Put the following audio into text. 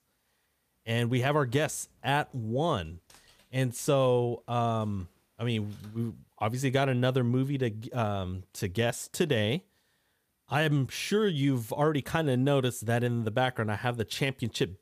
and we have our guests at one. And so, um, I mean, we obviously got another movie to, um, to guess today. I'm sure you've already kind of noticed that in the background, I have the championship